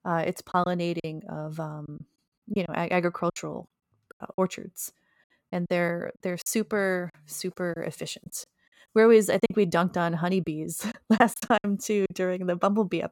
its pollinating of um, you know ag- agricultural uh, orchards and they're they're super super efficient. We always I think we dunked on honeybees last time too during the bumblebee